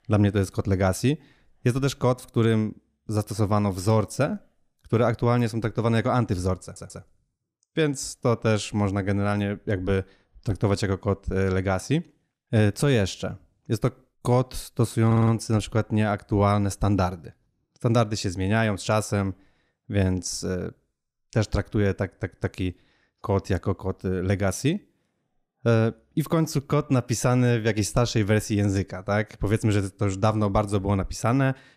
dla mnie to jest kod legacy. Jest to też kod, w którym zastosowano wzorce, które aktualnie są traktowane jako antywzorce, więc to też można generalnie jakby traktować jako kod legacy. Co jeszcze? Jest to kod stosujący na przykład nieaktualne standardy. Standardy się zmieniają z czasem, więc też traktuję taki kod jako kod legacy. I w końcu kod napisany w jakiejś starszej wersji języka, tak? Powiedzmy, że to już dawno bardzo było napisane,